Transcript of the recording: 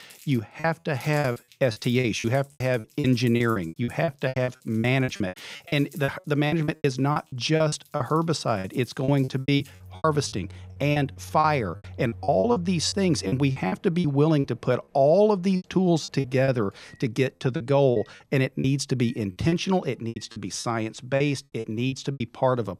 you have to have stas you have to have engineering you have to have management and the the management is not just a herbicide it's going to be Harvesting and fire, and all of these things. And we have to be willing to put all of these tools together to get to the goal. And it needs to be intentional, it needs to be science based, it needs to be part of a